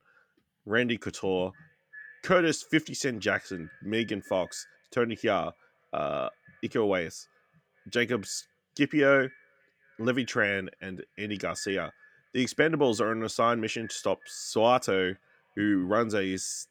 randy couture curtis 50 cent jackson megan fox tony Kiar, uh, ico Ways, jacob scipio Livy Tran and Andy Garcia. The Expendables are on a assigned mission to stop Suato, who runs a